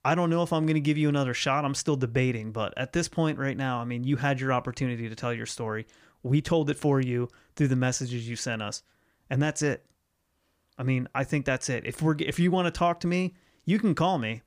I don't know if I'm going to give you another shot. I'm still debating. But at this point, right now, I mean, you had your opportunity to tell your story. We told it for you through the messages you sent us, and that's it. I mean, I think that's it. If we if you want to talk to me, you can call me.